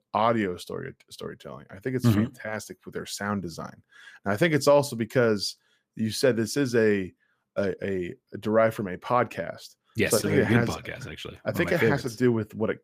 audio story storytelling i think it's mm-hmm. fantastic with their sound design and i think it's also because you said this is a a, a derived from a podcast yes so a good has, podcast. actually i One think it favorites. has to do with what it